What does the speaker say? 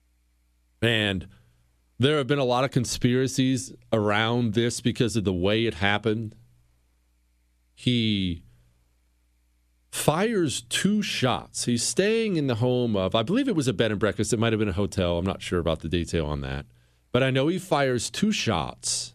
And there have been a lot of conspiracies around this because of the way it happened. He fires two shots. He's staying in the home of, I believe it was a bed and breakfast. It might have been a hotel. I'm not sure about the detail on that. But I know he fires two shots.